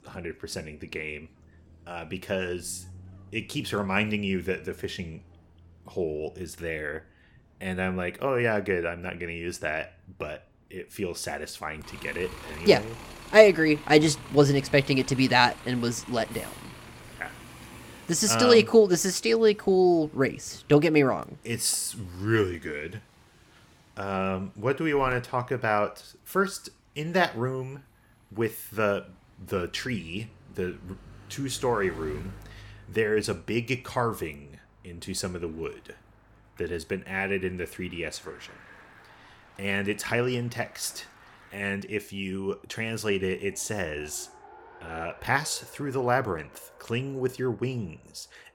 percenting the game uh, because it keeps reminding you that the fishing hole is there, and I'm like, oh yeah, good. I'm not gonna use that, but it feels satisfying to get it anyway. Yeah, I agree. I just wasn't expecting it to be that and was let down. Yeah, this is still um, a cool. This is still a cool race. Don't get me wrong. It's really good. Um, what do we want to talk about first? In that room with the, the tree, the two story room, there is a big carving into some of the wood that has been added in the 3DS version. And it's highly in text. And if you translate it, it says uh, Pass through the labyrinth, cling with your wings.